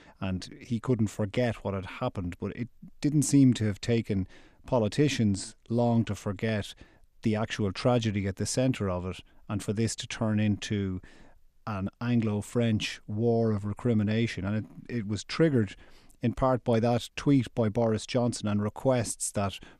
and he couldn't forget what had happened. But it didn't seem to have taken politicians long to forget the actual tragedy at the centre of it, and for this to turn into an anglo-french war of recrimination. and it, it was triggered in part by that tweet by boris johnson and requests that